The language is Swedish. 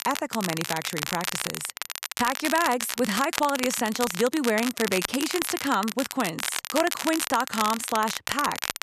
ethical manufacturing practices. Pack your bags with high-quality essentials you'll be wearing for vacations to come with Quince. Go to quince.com/pack